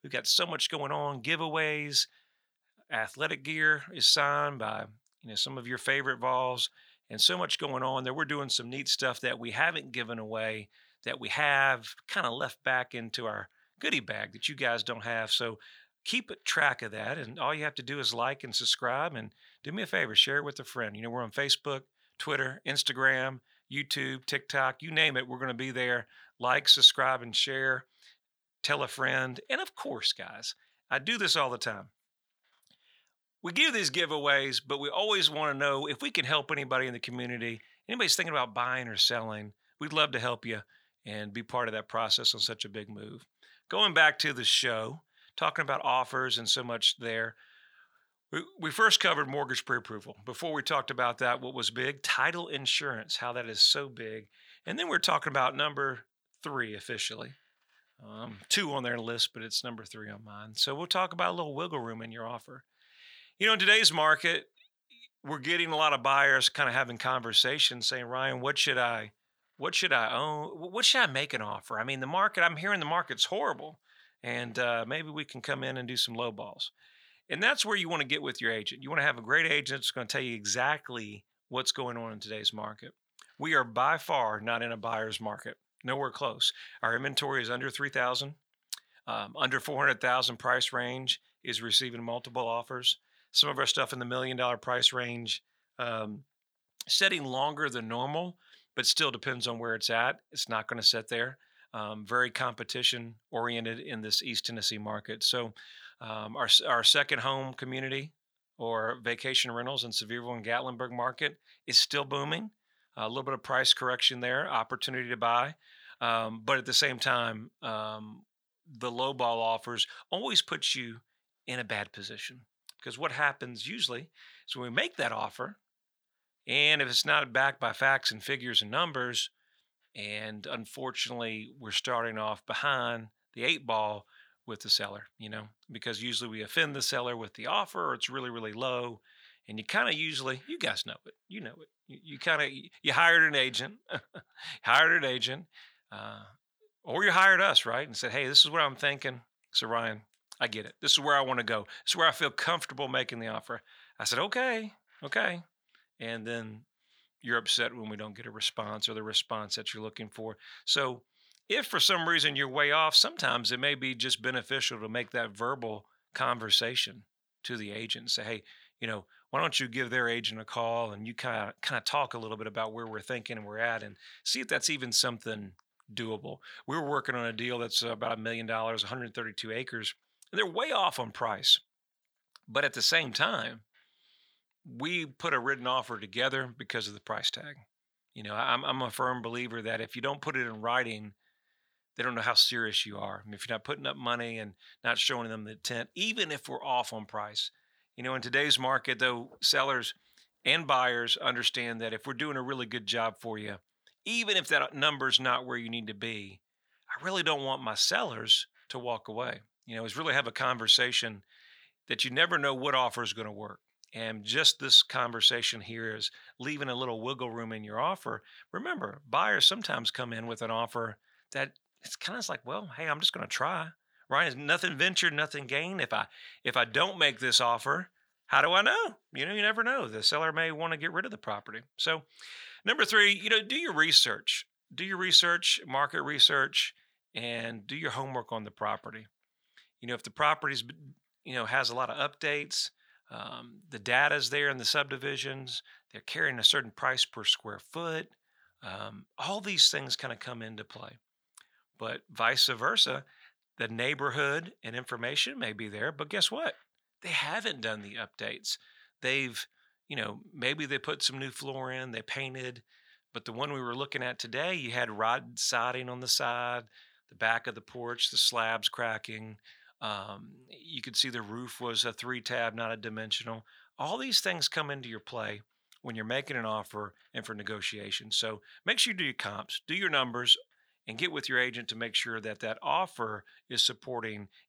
we've got so much going on giveaways athletic gear is signed by you know some of your favorite vols and so much going on that we're doing some neat stuff that we haven't given away that we have kind of left back into our goodie bag that you guys don't have so keep track of that and all you have to do is like and subscribe and do me a favor share it with a friend you know we're on facebook twitter instagram youtube tiktok you name it we're going to be there like subscribe and share tell a friend and of course guys i do this all the time we give these giveaways, but we always want to know if we can help anybody in the community. Anybody's thinking about buying or selling? We'd love to help you and be part of that process on such a big move. Going back to the show, talking about offers and so much there. We, we first covered mortgage pre approval. Before we talked about that, what was big? Title insurance, how that is so big. And then we're talking about number three officially, um, two on their list, but it's number three on mine. So we'll talk about a little wiggle room in your offer. You know, in today's market, we're getting a lot of buyers kind of having conversations, saying, "Ryan, what should I, what should I own? What should I make an offer?" I mean, the market—I'm hearing the market's horrible, and uh, maybe we can come in and do some low balls. And that's where you want to get with your agent. You want to have a great agent that's going to tell you exactly what's going on in today's market. We are by far not in a buyer's market. Nowhere close. Our inventory is under three thousand, um, under four hundred thousand price range is receiving multiple offers. Some of our stuff in the million dollar price range, um, setting longer than normal, but still depends on where it's at. It's not going to set there. Um, very competition oriented in this East Tennessee market. So, um, our, our second home community or vacation rentals in Sevierville and Gatlinburg market is still booming. Uh, a little bit of price correction there, opportunity to buy. Um, but at the same time, um, the low ball offers always puts you in a bad position. Because what happens usually is when we make that offer, and if it's not backed by facts and figures and numbers, and unfortunately we're starting off behind the eight ball with the seller, you know, because usually we offend the seller with the offer or it's really really low, and you kind of usually, you guys know it, you know it, you kind of, you hired an agent, hired an agent, uh, or you hired us, right, and said, hey, this is what I'm thinking, so Ryan. I get it. This is where I want to go. This is where I feel comfortable making the offer. I said, okay, okay, and then you're upset when we don't get a response or the response that you're looking for. So, if for some reason you're way off, sometimes it may be just beneficial to make that verbal conversation to the agent and say, hey, you know, why don't you give their agent a call and you kind of kind of talk a little bit about where we're thinking and we're at and see if that's even something doable. We were working on a deal that's about a $1 million dollars, 132 acres. They're way off on price, but at the same time, we put a written offer together because of the price tag. You know, I'm, I'm a firm believer that if you don't put it in writing, they don't know how serious you are. I mean, if you're not putting up money and not showing them the intent, even if we're off on price, you know, in today's market, though, sellers and buyers understand that if we're doing a really good job for you, even if that number's not where you need to be, I really don't want my sellers to walk away. You know, is really have a conversation that you never know what offer is going to work, and just this conversation here is leaving a little wiggle room in your offer. Remember, buyers sometimes come in with an offer that it's kind of like, well, hey, I'm just going to try, right? Nothing ventured, nothing gained. If I if I don't make this offer, how do I know? You know, you never know. The seller may want to get rid of the property. So, number three, you know, do your research, do your research, market research, and do your homework on the property. You know, if the property you know, has a lot of updates, um, the data is there in the subdivisions, they're carrying a certain price per square foot. Um, all these things kind of come into play. But vice versa, the neighborhood and information may be there, but guess what? They haven't done the updates. They've, you know, maybe they put some new floor in, they painted, but the one we were looking at today, you had rod siding on the side, the back of the porch, the slabs cracking. Um, you could see the roof was a three tab, not a dimensional. All these things come into your play when you're making an offer and for negotiation. So make sure you do your comps, do your numbers, and get with your agent to make sure that that offer is supporting